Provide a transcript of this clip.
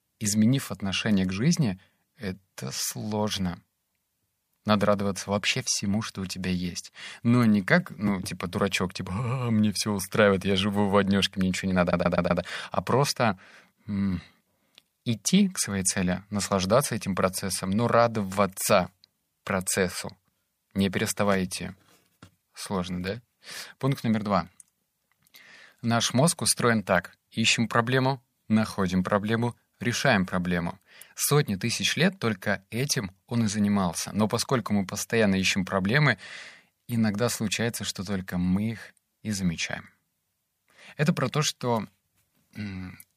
изменив отношение к жизни, это сложно. Надо радоваться вообще всему, что у тебя есть. Но не как, ну, типа, дурачок, типа, «А, мне все устраивает, я живу в однёшке, мне ничего не надо. А просто м- идти к своей цели, наслаждаться этим процессом, но радоваться процессу, не переставайте. идти. Сложно, да? Пункт номер два. Наш мозг устроен так: ищем проблему, находим проблему, решаем проблему. Сотни тысяч лет только этим он и занимался. Но поскольку мы постоянно ищем проблемы, иногда случается, что только мы их и замечаем. Это про то, что